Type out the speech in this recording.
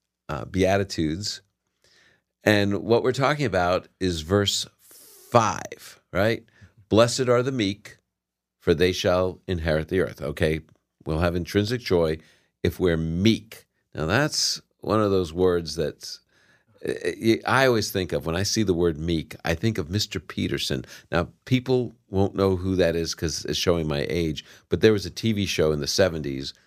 uh, Beatitudes. And what we're talking about is verse five, right? Blessed are the meek, for they shall inherit the earth. Okay, we'll have intrinsic joy if we're meek. Now, that's one of those words that's i always think of when i see the word meek i think of mr peterson now people won't know who that is because it's showing my age but there was a tv show in the 70s